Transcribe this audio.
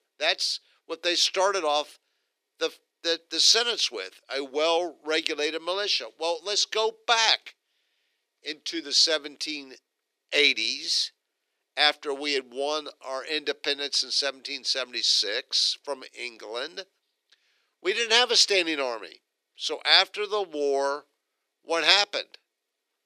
That's what they started off the, the, the sentence with a well regulated militia. Well, let's go back into the 1780s after we had won our independence in 1776 from England. We didn't have a standing army. So after the war, what happened?